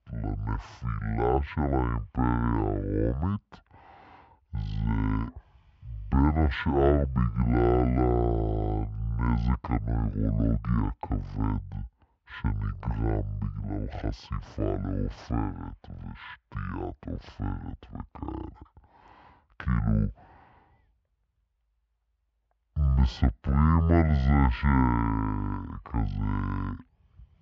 לנפילה של האימפריה הרומית, זה... בין השאר בגלל הנזק הנוירולוגי הכבד שנגרם בגלל חשיפה לעופרת ושתיית עופרת וכאלה. כאילו, מספרים על זה שכזה